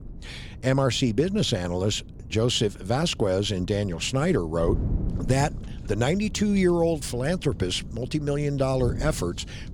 MRC business analyst Joseph Vasquez and Daniel Schneider wrote that the 92-year-old philanthropist's multimillion-dollar efforts